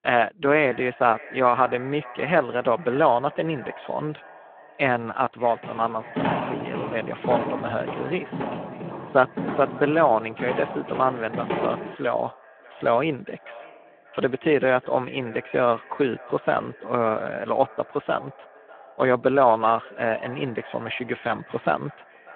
Då är det ju så att jag hade mycket hellre då belånat en indexfond än att valt någon annan strategi eller välja fonder med högre risk. Så att, så att belåning kan ju dessutom användas för att slå, slå index. För det betyder ju att om index gör 7 och, eller 8 och jag belånar en indexfond med 25